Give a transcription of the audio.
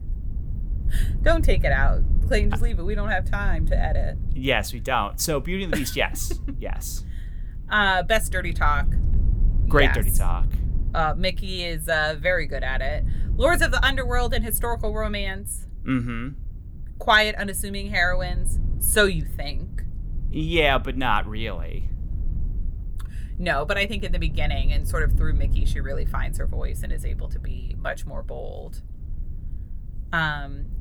Don't take it out. Clayton, just leave it. We don't have time to edit. Yes, we don't. So Beauty and the Beast, yes. Yes. Uh Best Dirty Talk. Great yes. Dirty Talk. Uh Mickey is uh very good at it. Lords of the Underworld and Historical Romance. hmm Quiet, unassuming heroines. So you think. Yeah, but not really no but i think in the beginning and sort of through mickey she really finds her voice and is able to be much more bold um